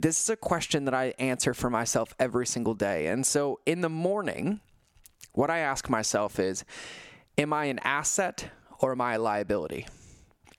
this is a question that I answer for myself every single day. And so, in the morning, what I ask myself is Am I an asset or am I a liability?